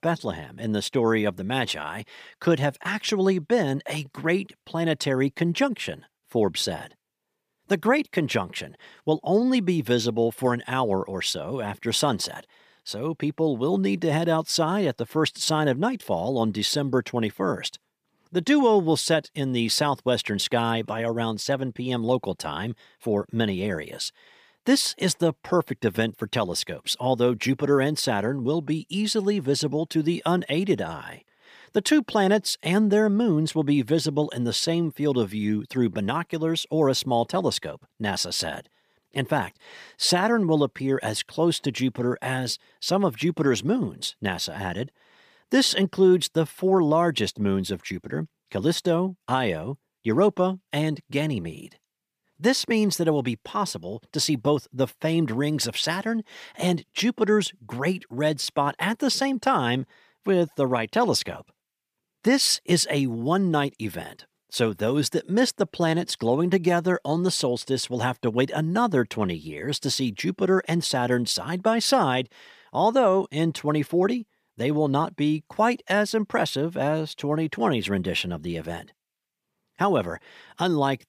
Bethlehem in the story of the Magi could have actually been a great planetary conjunction, Forbes said. The Great Conjunction will only be visible for an hour or so after sunset. So, people will need to head outside at the first sign of nightfall on December 21st. The duo will set in the southwestern sky by around 7 p.m. local time for many areas. This is the perfect event for telescopes, although Jupiter and Saturn will be easily visible to the unaided eye. The two planets and their moons will be visible in the same field of view through binoculars or a small telescope, NASA said. In fact, Saturn will appear as close to Jupiter as some of Jupiter's moons, NASA added. This includes the four largest moons of Jupiter Callisto, Io, Europa, and Ganymede. This means that it will be possible to see both the famed rings of Saturn and Jupiter's Great Red Spot at the same time with the right telescope. This is a one night event. So, those that miss the planets glowing together on the solstice will have to wait another 20 years to see Jupiter and Saturn side by side, although in 2040 they will not be quite as impressive as 2020's rendition of the event. However, unlike